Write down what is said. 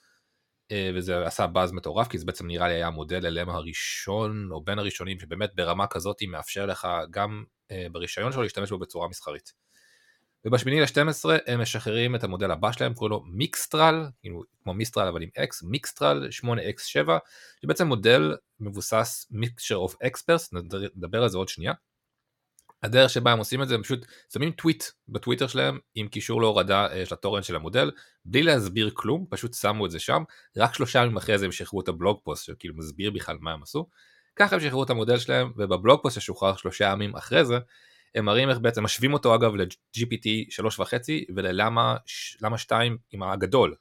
וזה עשה באז מטורף, כי זה בעצם נראה לי היה המודל הלמ הראשון או בין הראשונים, שבאמת ברמה כזאת היא מאפשר לך גם ברישיון שלו להשתמש בו בצורה מסחרית. ובשמיני לשתים עשרה הם משחררים את המודל הבא שלהם קוראים לו מיקסטרל כמו מיסטרל אבל עם אקס מיקסטרל 8x7 שבע בעצם מודל מבוסס מיקשר אוף אקספרס נדבר על זה עוד שנייה. הדרך שבה הם עושים את זה הם פשוט שמים טוויט בטוויטר שלהם עם קישור להורדה של הטורן של המודל בלי להסביר כלום פשוט שמו את זה שם רק שלושה ימים אחרי זה הם שחררו את הבלוג פוסט שכאילו מסביר בכלל מה הם עשו ככה הם שחררו את המודל שלהם ובבלוג פוסט ששוחרר שלושה ימים אח הם מראים איך בעצם משווים אותו אגב ל-GPT 3.5 וללמה 2 ש... עם הגדול,